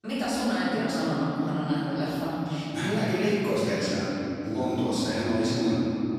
mitä sun äiti on sanonut, kun hän on nähnyt leffan? Hän näki leikkausversion Lontoossa hän oli silloin,